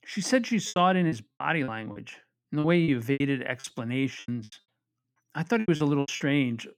She said she saw it in his body language and the way he evaded explanations. I thought he was a little strange,